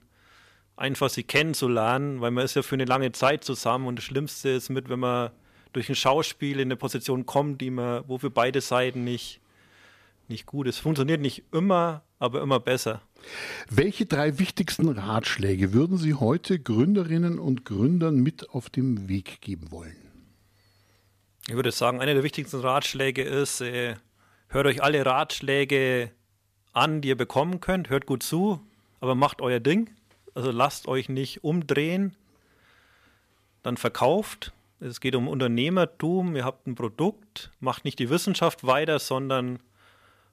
einfach sie kennenzulernen, weil man ist ja für eine lange Zeit zusammen und das Schlimmste ist mit, wenn man durch ein Schauspiel in eine Position kommt, die man, wo wir beide Seiten nicht. Nicht gut, es funktioniert nicht immer, aber immer besser. Welche drei wichtigsten Ratschläge würden Sie heute Gründerinnen und Gründern mit auf dem Weg geben wollen? Ich würde sagen, einer der wichtigsten Ratschläge ist, hört euch alle Ratschläge an, die ihr bekommen könnt, hört gut zu, aber macht euer Ding, also lasst euch nicht umdrehen, dann verkauft, es geht um Unternehmertum, ihr habt ein Produkt, macht nicht die Wissenschaft weiter, sondern...